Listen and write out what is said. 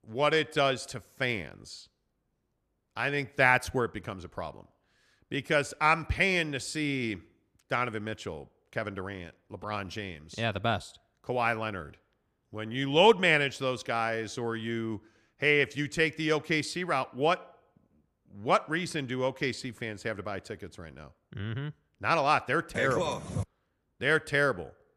what it does to fans, I think that's where it becomes a problem, because I'm paying to see Donovan Mitchell, Kevin Durant, LeBron James. Yeah, the best, Kawhi Leonard. When you load manage those guys, or you, hey, if you take the OKC route, what, what reason do OKC fans have to buy tickets right now? Mm-hmm. Not a lot. They're terrible. Hey, cool. They're terrible.